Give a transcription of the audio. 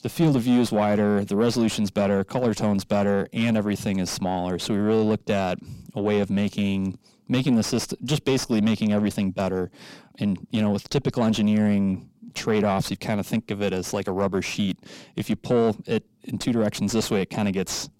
the field of view is wider, the resolution's better, color tone's better, and everything is smaller. So we really looked at a way of making making the system just basically making everything better. And you know, with typical engineering. Trade-offs. You kind of think of it as like a rubber sheet. If you pull it in two directions this way, it kind of gets uh,